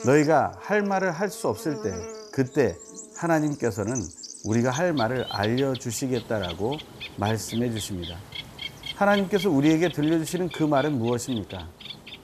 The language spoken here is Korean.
너희가 할 말을 할수 없을 때, 그때 하나님께서는 우리가 할 말을 알려주시겠다라고 말씀해 주십니다. 하나님께서 우리에게 들려주시는 그 말은 무엇입니까?